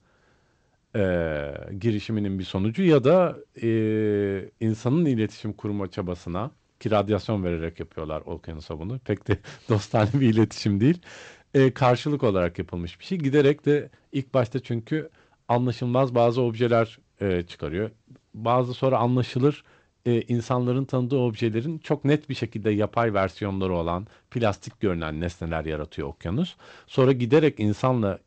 e, girişiminin bir sonucu ya da e, insanın iletişim kurma çabasına... ...ki radyasyon vererek yapıyorlar okyanusa bunu. Pek de dostane bir iletişim değil. Ee, karşılık olarak yapılmış bir şey. Giderek de ilk başta çünkü... ...anlaşılmaz bazı objeler... E, ...çıkarıyor. Bazı sonra anlaşılır... E, ...insanların tanıdığı objelerin... ...çok net bir şekilde yapay versiyonları olan... ...plastik görünen nesneler yaratıyor okyanus. Sonra giderek insanla...